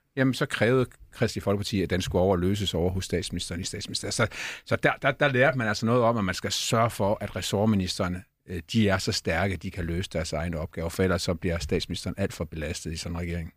Jamen så krævede Kristi Folkeparti, at den skulle over løses over hos statsministeren i statsministeriet. Så, så der, der, der lærer man altså noget om, at man skal sørge for, at de er så stærke, at de kan løse deres egne opgaver, for ellers så bliver statsministeren alt for belastet i sådan en regering